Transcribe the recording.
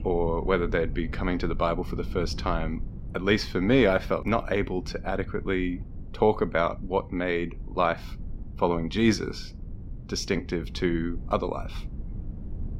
or whether they'd be coming to the Bible for the first time, at least for me, I felt not able to adequately talk about what made life following Jesus distinctive to other life.